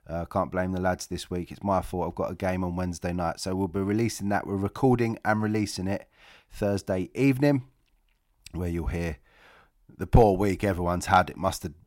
I uh, can't blame the lads this week. It's my fault. I've got a game on Wednesday night, so we'll be releasing that. We're recording and releasing it Thursday evening, where you'll hear the poor week everyone's had. It must,